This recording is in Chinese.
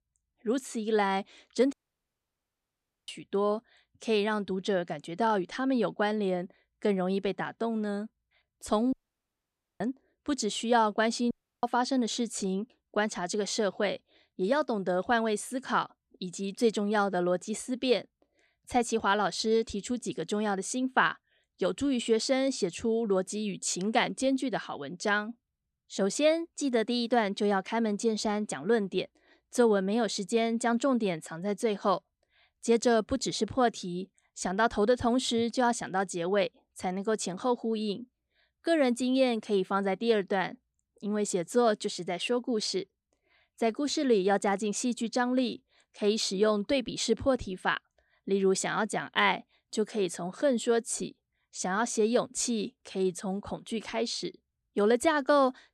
。如此一来，整体许多，可以让读者感觉到与他们有关联，更容易被打动呢？从们，不只需要关心遭发生的事情，观察这个社会，也要懂得换位思考。以及最重要的逻辑思辨，蔡启华老师提出几个重要的心法，有助于学生写出逻辑与情感兼具的好文章。首先，记得第一段就要开门见山讲论点，作文没有时间将重点藏在最后。接着，不只是破题，想到头的同时就要想到结尾，才能够前后呼应。个人经验可以放在第二段，因为写作就是在说故事，在故事里要加进戏剧张力。可以使用对比式破题法，例如想要讲爱，就可以从恨说起；想要写勇气，可以从恐惧开始。有了架构